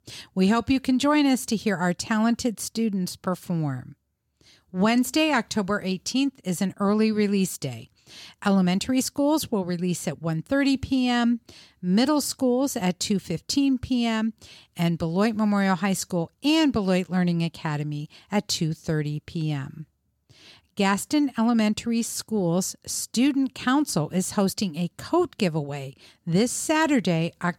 We hope you can join us to hear our talented students perform. Wednesday, October 18th is an early release day. Elementary schools will release at 1:30 p.m., middle schools at 2:15 p.m., and Beloit Memorial High School and Beloit Learning Academy at 2:30 p.m. Gaston Elementary Schools Student Council is hosting a coat giveaway this Saturday,